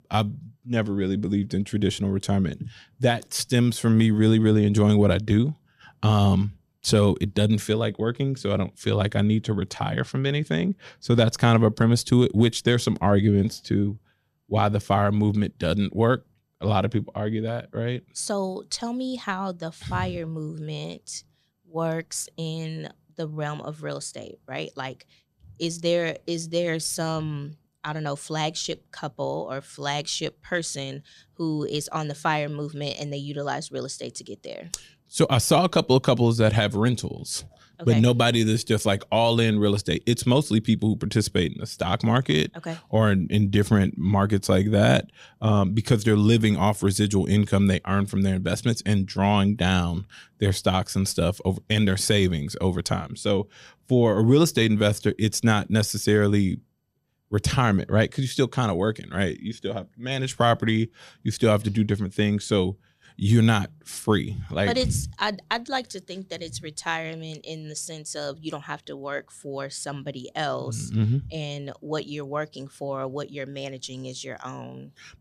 I've never really believed in traditional retirement that stems from me really really enjoying what I do um so it doesn't feel like working so i don't feel like i need to retire from anything so that's kind of a premise to it which there's some arguments to why the fire movement doesn't work a lot of people argue that right so tell me how the fire movement works in the realm of real estate right like is there is there some i don't know flagship couple or flagship person who is on the fire movement and they utilize real estate to get there so I saw a couple of couples that have rentals, okay. but nobody that's just like all in real estate. It's mostly people who participate in the stock market okay. or in, in different markets like that, um, because they're living off residual income they earn from their investments and drawing down their stocks and stuff over and their savings over time. So for a real estate investor, it's not necessarily retirement, right? Because you're still kind of working, right? You still have to manage property, you still have to do different things. So you're not free like but it's I'd, I'd like to think that it's retirement in the sense of you don't have to work for somebody else mm-hmm. and what you're working for what you're managing is your own